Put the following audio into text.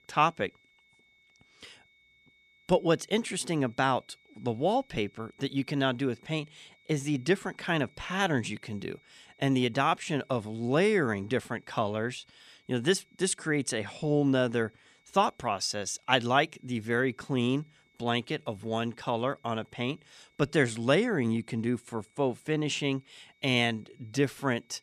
topic but what's interesting about the wallpaper that you can now do with paint is the different kind of patterns you can do and the adoption of layering different colors you know this this creates a whole nother thought process i'd like the very clean blanket of one color on a paint but there's layering you can do for faux finishing and different